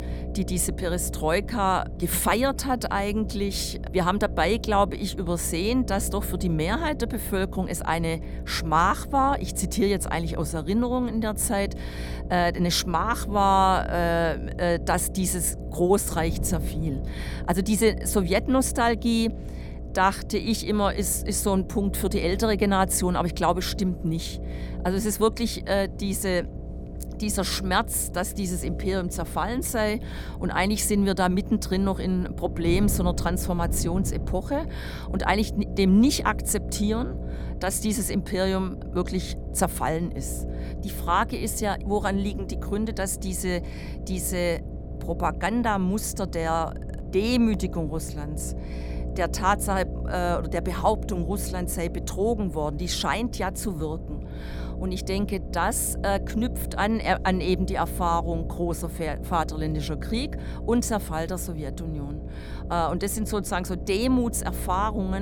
die diese Perestroika gefeiert hat eigentlich. Wir haben dabei, glaube ich, übersehen, dass doch für die Mehrheit der Bevölkerung es eine Schmach war, ich zitiere jetzt eigentlich aus Erinnerung in der Zeit, eine Schmach war, dass dieses Großreich zerfiel. Also diese Sowjetnostalgie. Dachte ich immer, es ist so ein Punkt für die ältere Generation, aber ich glaube, es stimmt nicht. Also, es ist wirklich äh, diese, dieser Schmerz, dass dieses Imperium zerfallen sei. Und eigentlich sind wir da mittendrin noch in Problem, so einer Transformationsepoche und eigentlich dem nicht akzeptieren, dass dieses Imperium wirklich zerfallen ist. Die Frage ist ja, woran liegen die Gründe, dass diese, diese Propagandamuster der Demütigung Russlands, Der Tatsache oder der Behauptung, Russland sei betrogen worden, die scheint ja zu wirken. Und ich denke, das knüpft an an eben die Erfahrung großer Vaterländischer Krieg und Zerfall der Sowjetunion. Und das sind sozusagen so